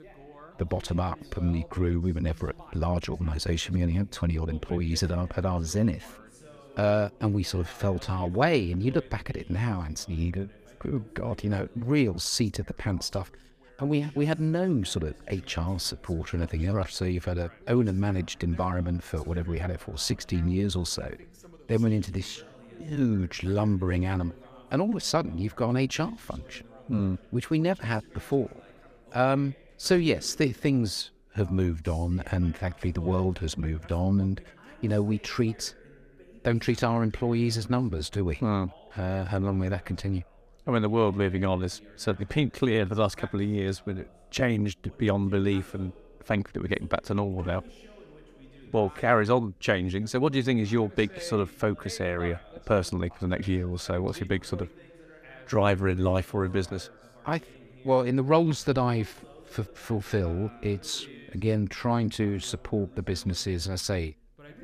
the bottom up and we grew. We were never a large organization. We only had 20 odd employees at our, at our zenith. Uh, and we sort of felt our way. And you look back at it now, Anthony, you go, oh, God, you know, real seat of the pants stuff. And we, we had no sort of HR support or anything else. so you've had an owner-managed environment for whatever we had it for 16 years or so. then went into this huge lumbering animal, and all of a sudden you've got an HR function mm. which we never had before. Um, so yes, the things have moved on, and thankfully, the world has moved on and you know we treat don't treat our employees as numbers, do we? Mm. Uh, how long may that continue? I mean, the world moving on has certainly been clear the last couple of years when it changed beyond belief, and thankful that we're getting back to normal now. Well, it carries on changing. So, what do you think is your big sort of focus area personally for the next year or so? What's your big sort of driver in life or in business? I th- well, in the roles that I've f- fulfilled, it's again trying to support the businesses. As I say